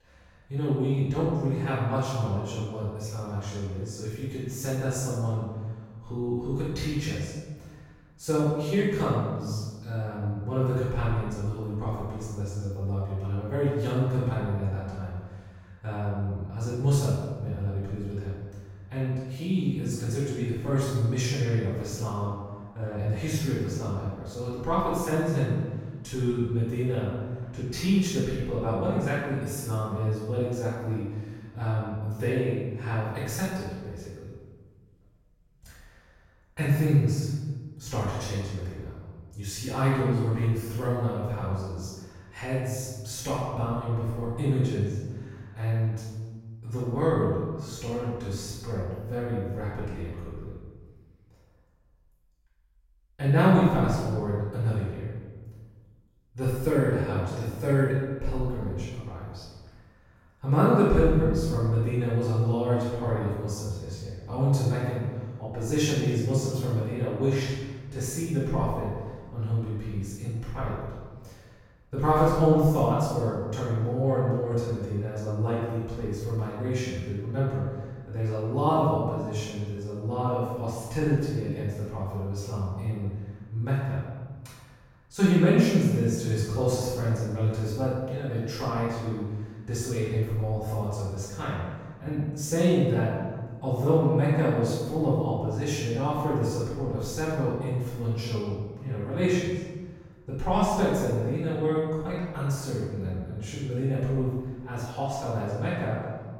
you know, we don't really have much knowledge of what Islam actually is. So if you could send us someone, who who could teach us, so here comes um, one of the companions of the Holy Prophet, peace and blessings of Allah be upon him, a very young companion at that time, um, Hazrat Musab may Allah be pleased with him, and he is considered to be the first missionary of Islam. Uh, in the history of Islam, ever. So the Prophet sends him to Medina to teach the people about what exactly Islam is, what exactly um, they have accepted, basically. And things start to change in Medina. You see, idols were being thrown out of houses, heads stopped bowing before images, and the word started to spread very rapidly and quickly. And now we fast forward another year. The third Hajj, the third pilgrimage, arrives. Among the pilgrims from Medina was a large party of Muslims this year. Owing to Meccan opposition, these Muslims from Medina wished to see the Prophet, on whom be peace, in private. The Prophet's own thoughts were turning more and more to Medina as a likely place for migration, because remember, there's a lot of opposition, there's a lot of hostility against the Prophet of Islam in Mecca. So he mentions this to his closest friends and relatives, but you know, they try to dissuade him from all thoughts of this kind. And saying that although Mecca was full of opposition, it offered the support of several influential, you know, relations. The prospects at Medina were quite uncertain and, and should Medina prove as hostile as Mecca,